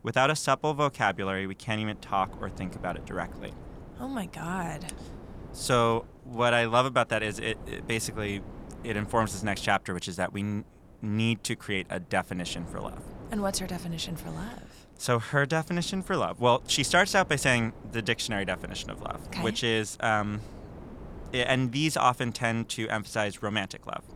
Without a supple vocabulary, we can't even talk or think about it directly oh my god so what i love about that is it, it basically it informs this next chapter which is that we n- need to create a definition for love and what's her definition for love so her definition for love well she starts out by saying the dictionary definition of love okay. which is um, and these often tend to emphasize romantic love